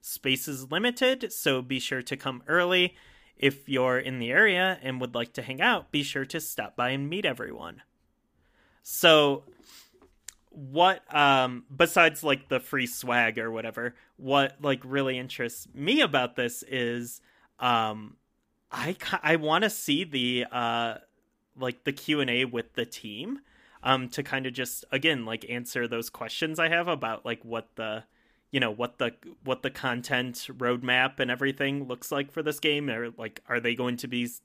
Space is limited, so be sure to come early. If you're in the area and would like to hang out, be sure to stop by and meet everyone. So, what? Um, besides like the free swag or whatever, what like really interests me about this is, um, I ca- I want to see the uh. Like the Q and A with the team, um, to kind of just again like answer those questions I have about like what the, you know what the what the content roadmap and everything looks like for this game or like are they going to be